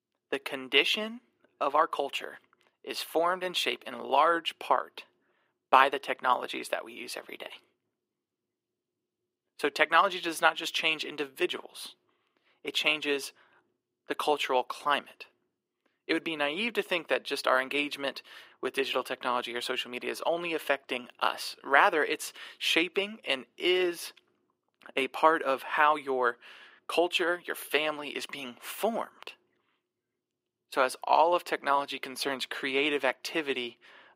The condition of our culture is formed and shaped in large part by the technologies that we use every day. So, technology does not just change individuals, it changes the cultural climate. It would be naive to think that just our engagement with digital technology or social media is only affecting us rather it's shaping and is a part of how your culture your family is being formed so as all of technology concerns creative activity